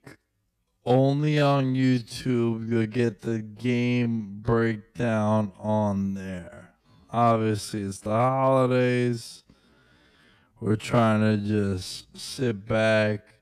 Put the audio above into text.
only on YouTube. You'll get the game breakdown on there. Obviously, it's the holidays. We're trying to just sit back,